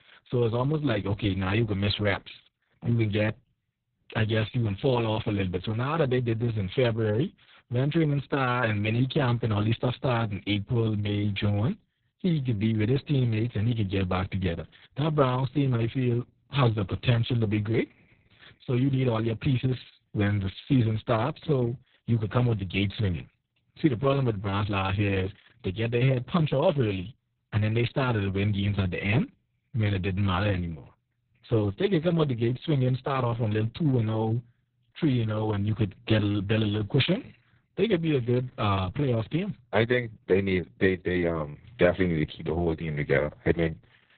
So it's almost like, okay, now you can miss reps. You can get, I guess, you can fall off a little bit. So now that they did this in February, when training starts and mini camp and all this stuff starts in April, May, June, he could be with his teammates and he could get back together. That Browns team, I feel, has the potential to be great. So you need all your pieces when the season starts, so mm-hmm. you could come with the gate swinging. See the problem with the Browns last year is they get their head punched off early, and then they started to win games at the end, when it didn't matter anymore. So if they could come with the gate swinging, start off on little two and 3 and know and you could get a little, build a little cushion, they could be a good uh playoff team. I think they need they they um definitely need to keep the whole team together. I think